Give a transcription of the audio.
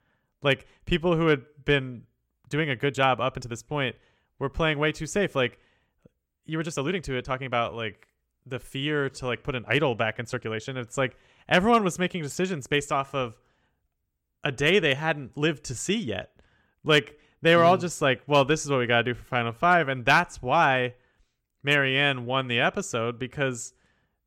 Like people who had been doing a good job up until this point were playing way too safe. Like. You were just alluding to it talking about like the fear to like put an idol back in circulation. It's like everyone was making decisions based off of a day they hadn't lived to see yet. Like they were mm. all just like, well, this is what we gotta do for Final Five. And that's why Marianne won the episode, because